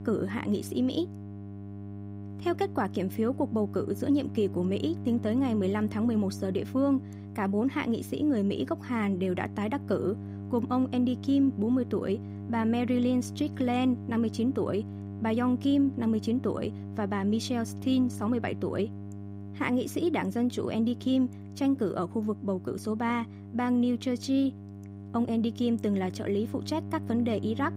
cử hạ nghị sĩ Mỹ. Theo kết quả kiểm phiếu cuộc bầu cử giữa nhiệm kỳ của Mỹ tính tới ngày 15 tháng 11 giờ địa phương, cả bốn hạ nghị sĩ người Mỹ gốc Hàn đều đã tái đắc cử, gồm ông Andy Kim, 40 tuổi, bà Marilyn Strickland, 59 tuổi, bà Yong Kim, 59 tuổi và bà Michelle Stein, 67 tuổi. Hạ nghị sĩ đảng Dân Chủ Andy Kim tranh cử ở khu vực bầu cử số 3, bang New Jersey. Ông Andy Kim từng là trợ lý phụ trách các vấn đề Iraq